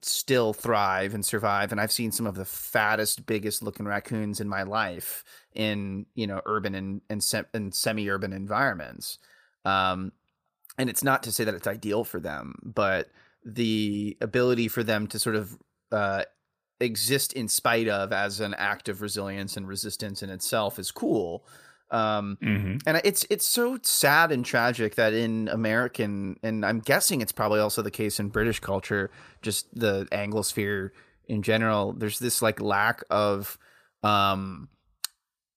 still thrive and survive and i've seen some of the fattest biggest looking raccoons in my life in you know urban and and, se- and semi-urban environments um and it's not to say that it's ideal for them but the ability for them to sort of uh Exist in spite of as an act of resilience and resistance in itself is cool um mm-hmm. and it's it's so sad and tragic that in american and I'm guessing it's probably also the case in British culture, just the Anglosphere in general there's this like lack of um